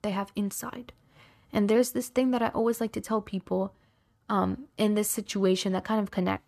they have inside and there's this thing that i always like to tell people um, in this situation that kind of